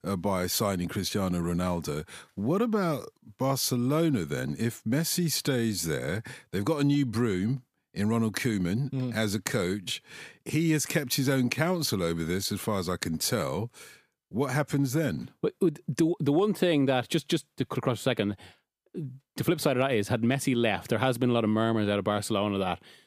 uh, by signing Cristiano Ronaldo. What about Barcelona then? If Messi stays there, they've got a new broom in Ronald Koeman mm. as a coach. He has kept his own counsel over this, as far as I can tell. What happens then? But, the the one thing that just just across a second, the flip side of that is, had Messi left, there has been a lot of murmurs out of Barcelona that.